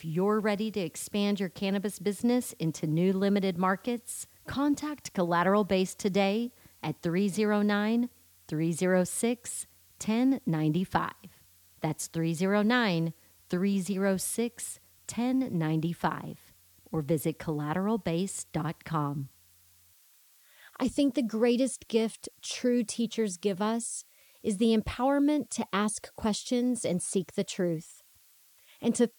you're ready to expand your cannabis business into new limited markets, contact Collateral Base today at 309 306 1095. That's 309 306 1095. Or visit collateralbase.com. I think the greatest gift true teachers give us is the empowerment to ask questions and seek the truth. And to